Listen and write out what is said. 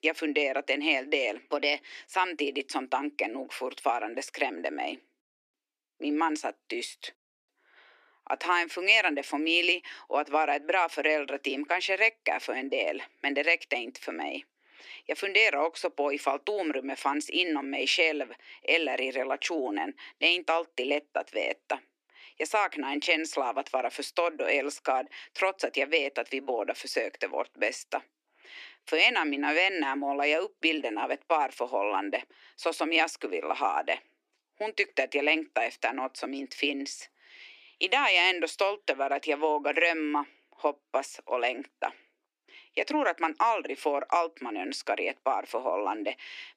jag funderat en hel del på det, samtidigt som tanken nog fortfarande skrämde mig. Min man satt tyst. Att ha en fungerande familj och att vara ett bra föräldrateam kanske räcker för en del, men det räckte inte för mig. Jag funderade också på ifall tomrummet fanns inom mig själv eller i relationen. Det är inte alltid lätt att veta. Jag saknar en känsla av att vara förstådd och älskad, trots att jag vet att vi båda försökte vårt bästa. För en av mina vänner målade jag upp bilden av ett parförhållande, så som jag skulle vilja ha det. Hon tyckte att jag längtade efter något som inte finns. Idag är jag ändå stolt över att jag vågar drömma, hoppas och längta. Jag tror att man aldrig får allt man önskar i ett parförhållande,